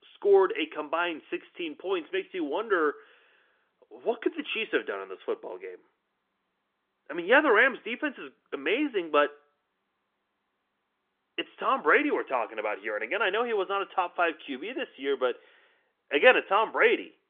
scored a combined sixteen points makes you wonder what could the Chiefs have done in this football game. I mean, yeah, the Rams' defense is amazing, but it's Tom Brady we're talking about here. And again, I know he was not a top five QB this year, but again, it's Tom Brady.